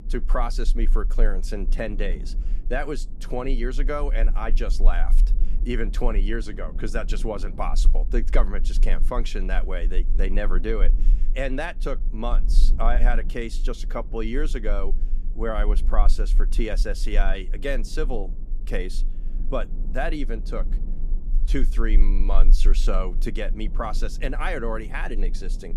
to process me for clearance in 10 days. That was 20 years ago and I just laughed even 20 years ago because that just wasn't possible. The government just can't function that way. They they never do it. And that took months. I had a case just a couple of years ago where I was processed for TSSCI again, civil case. But that even took two, three months or so to get me processed. And I had already had an existing